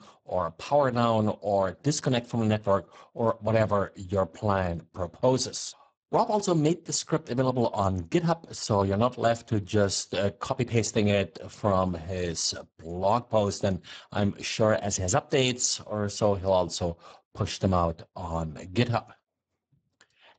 or power down or disconnect from the network or whatever your plan proposes. Rob also made the script available on GitHub, so you're not left to just uh, copy pasting it from his blog post. And I'm sure as he has updates or so, he'll also push them out on GitHub.